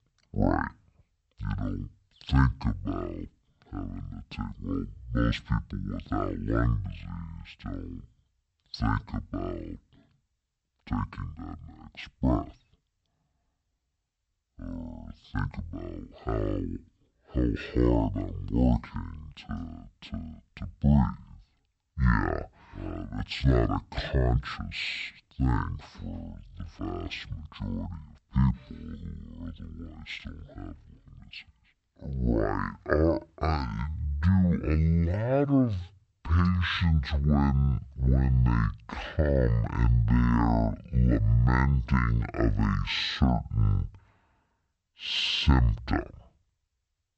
right. You don't think about having to take well most people without lung disease don't think about taking that next breath or think about how, how hard I'm working to, to, to breathe. Yeah, uh, it's not a conscious thing for the vast majority of people who otherwise don't have lung disease, right? Are, do a lot of patients when when they come and they are lamenting of a certain symptom,